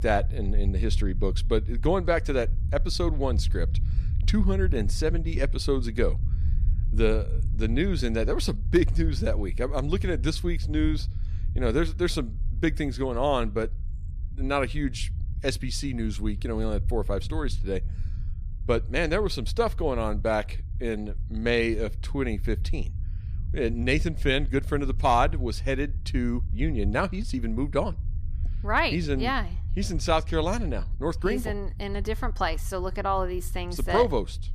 at in, in the history books. But going back to that episode one script, two hundred and seventy episodes ago, the the news in that there was some big news that week. I'm, I'm looking at this week's news. You know, there's there's some big things going on, but not a huge SBC news week. You know, we only had four or five stories today, but man, there was some stuff going on back in May of 2015. And Nathan Finn, good friend of the pod, was headed to Union. Now he's even moved on, right? He's in yeah he's in South Carolina now, North Greenville. He's in in a different place. So look at all of these things. It's the that, provost,